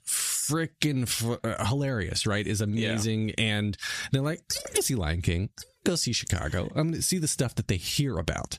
freaking fr- hilarious, right? Is amazing. Yeah. And they're like, "See Lion King." go see Chicago. I'm going to see the stuff that they hear about